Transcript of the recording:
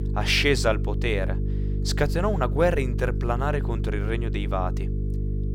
ascesa al potere, scatenò una guerra interplanare contro il regno dei Vati.